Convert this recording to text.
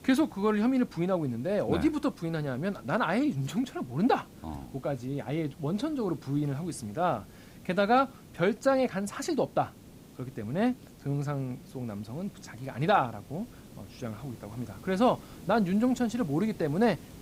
계속 그걸 혐의를 부인하고 있는데 어디부터 네. 부인하냐면 난 아예 윤종철을 모른다. 그까지 어. 아예 원천적으로 부인을 하고 있습니다. 게다가 별장에 간 사실도 없다. 그렇기 때문에 동영상 속 남성은 자기가 아니다라고 주장을 하고 있다고 합니다. 그래서 난 윤종천 씨를 모르기 때문에